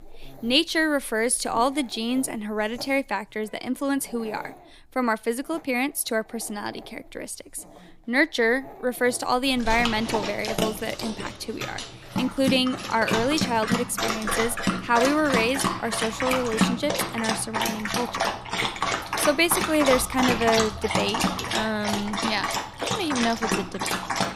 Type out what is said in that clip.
Nature refers to all the genes and hereditary factors that influence who we are, from our physical appearance to our personality characteristics. Nurture refers to all the environmental variables that impact who we are, including our early childhood experiences, how we were raised, our social relationships, and our surrounding culture. So basically, there's kind of a debate. Um, yeah. I don't even know if it's a